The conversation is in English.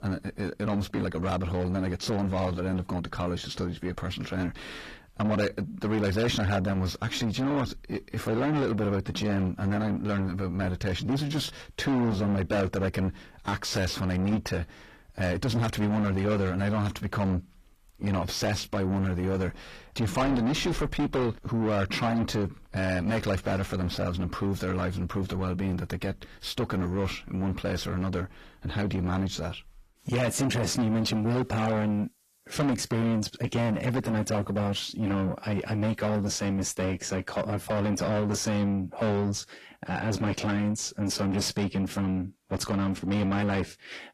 and it would almost be like a rabbit hole and then I get so involved. I end up going to college to study to be a personal trainer. And what I, the realisation I had then was, actually, do you know what? If I learn a little bit about the gym and then I'm learning about meditation, these are just tools on my belt that I can access when I need to. Uh, it doesn't have to be one or the other. And I don't have to become, you know, obsessed by one or the other. Do you find an issue for people who are trying to uh, make life better for themselves and improve their lives and improve their well-being, that they get stuck in a rut in one place or another? And how do you manage that? Yeah, it's interesting you mentioned willpower and from experience, again, everything I talk about, you know, I, I make all the same mistakes. I ca- I fall into all the same holes uh, as my clients, and so I'm just speaking from what's going on for me in my life.